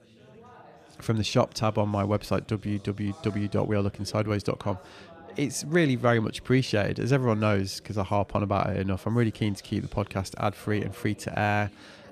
from the shop tab on my website www.wearelookingsideways.com it's really very much appreciated as everyone knows because i harp on about it enough i'm really keen to keep the podcast ad-free and free to air